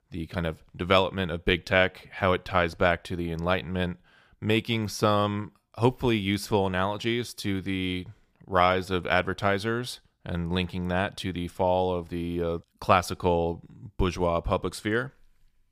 the kind of development of big tech, how it ties back to the Enlightenment, making some hopefully useful analogies to the rise of advertisers and linking that to the fall of the uh, classical bourgeois public sphere.